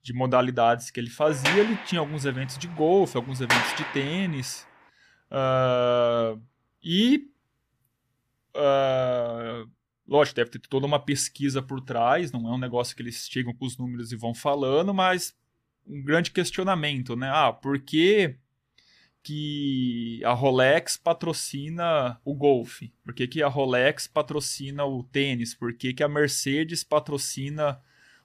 de modalidades que ele fazia, ele tinha alguns eventos de golfe, alguns eventos de tênis. Uh, e... Uh, lógico, deve ter toda uma pesquisa por trás, não é um negócio que eles chegam com os números e vão falando, mas um grande questionamento. Né? Ah, por que, que a Rolex patrocina o golfe? Por que, que a Rolex patrocina o tênis? Por que, que a Mercedes patrocina